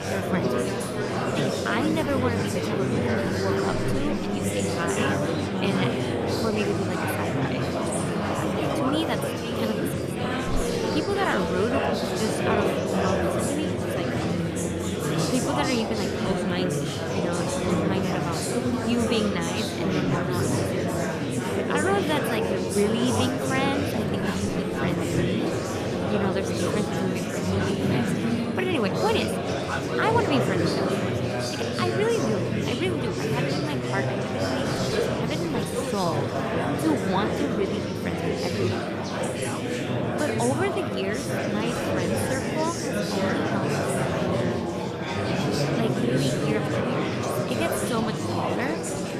they're friends with. Like, I never want to be the type of person that you woke up to and you say hi and it, for me to do like a side-eye or something like that. Like to me, that's kind of disgusting. Like people that are rude just out of no reason to me is just like, oh my goodness. Or people that are even like close-minded, you know, like close-minded about you being nice and then they're not nice in return. But I don't know if that's like really being friends. I think that's just being friendly. You know, there's a difference between being friendly and being friends. But anyway, point is I wanna be friends with everyone like i really do i really do i have it in my heart i have it in my intentions i have it in my soul to want to really be friends with everyone but over the years my friend circle has only gotten smaller like literally year after year it just it gets so much smaller